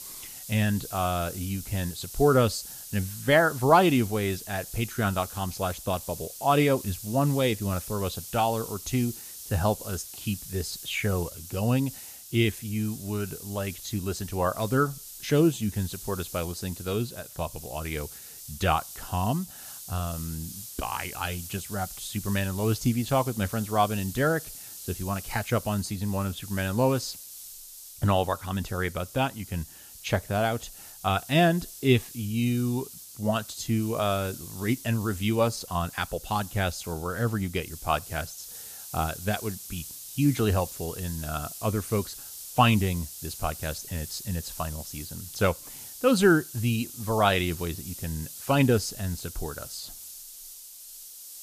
and uh, you can support us in a ver- variety of ways at patreon.com slash thought bubble audio is one way if you want to throw us a dollar or two to help us keep this show going if you would like to listen to our other Shows, you can support us by listening to those at thoughtbubbleaudio.com. Um, I, I just wrapped Superman and Lois TV talk with my friends Robin and Derek. So, if you want to catch up on season one of Superman and Lois and all of our commentary about that, you can check that out. Uh, and if you want to uh, rate and review us on Apple Podcasts or wherever you get your podcasts, uh, that would be hugely helpful in uh, other folks' finding this podcast in its in its final season so those are the variety of ways that you can find us and support us